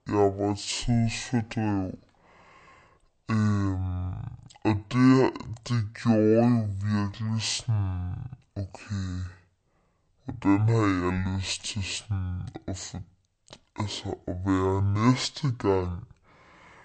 jeg var tidsfordriv, øhm, og det, det gjorde jo virkelig sådan, okay, hvordan har jeg lyst til sådan at, få, altså at være næste gang,